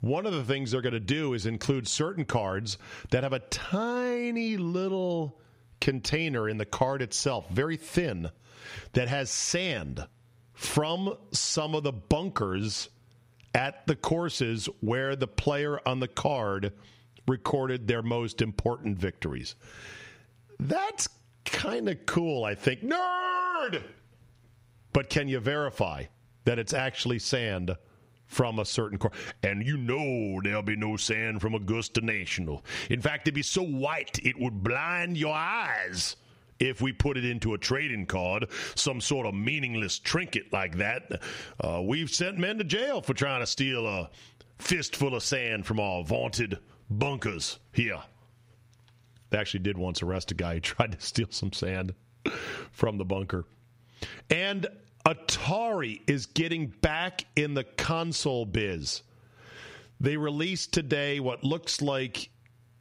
One of the things they're going to do is include certain cards that have a tiny little container in the card itself, very thin, that has sand from some of the bunkers at the courses where the player on the card recorded their most important victories. That's Kind of cool, I think. Nerd! But can you verify that it's actually sand from a certain core? And you know there'll be no sand from Augusta National. In fact, it'd be so white it would blind your eyes if we put it into a trading card, some sort of meaningless trinket like that. Uh, we've sent men to jail for trying to steal a fistful of sand from our vaunted bunkers here. They actually, did once arrest a guy who tried to steal some sand from the bunker. And Atari is getting back in the console biz. They released today what looks like